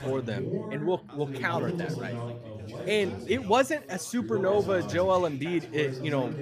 them and we'll we'll counter that right and it wasn't a supernova Joel Embiid it, you know